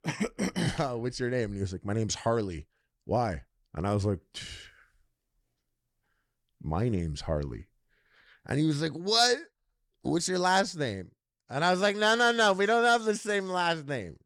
what's your name? And he was like, my name's Harley. Why? And I was like, my name's Harley. And he was like, what? What's your last name? And I was like, no, no, no. We don't have the same last name.